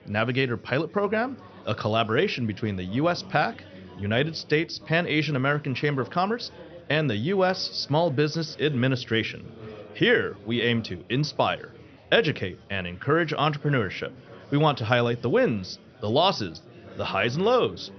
Navigator Pilot Program, a collaboration between the US PAC, United States Pan Asian American Chamber of Commerce, and the US Small Business Administration. Here we aim to inspire, educate, and encourage entrepreneurship. We want to highlight the wins, the losses, the highs and lows,